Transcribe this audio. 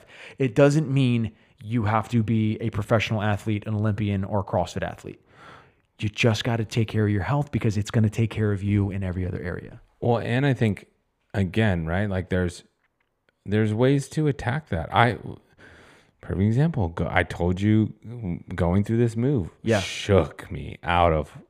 It doesn't mean You have to be a professional athlete, an Olympian, or a CrossFit athlete. You just gotta take care of your health because it's gonna take care of you in every other area. Well, and I think, again, right? Like there's, there's ways to attack that. I perfect example. I told you, going through this move shook me out of